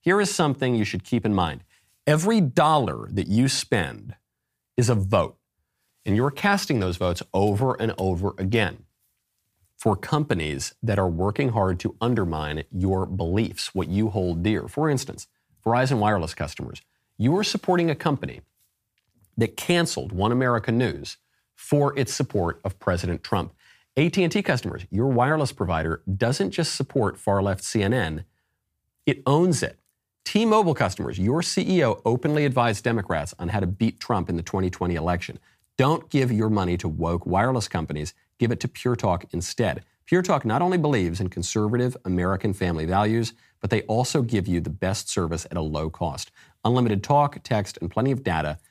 here is something you should keep in mind. Every dollar that you spend is a vote, and you're casting those votes over and over again for companies that are working hard to undermine your beliefs, what you hold dear. For instance, Verizon Wireless customers, you are supporting a company that canceled One America News for its support of President Trump. AT&T customers, your wireless provider doesn't just support far-left CNN, it owns it. T-Mobile customers, your CEO openly advised Democrats on how to beat Trump in the 2020 election. Don't give your money to woke wireless companies. Give it to Pure Talk instead. Pure Talk not only believes in conservative American family values, but they also give you the best service at a low cost. Unlimited talk, text, and plenty of data